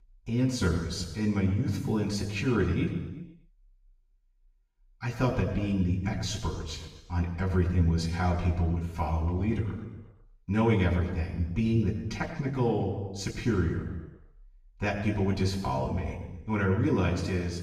answers in my youthful insecurity i thought that being the expert on everything was how people would follow a leader knowing everything being the technical superior that people would just follow me and what I realized is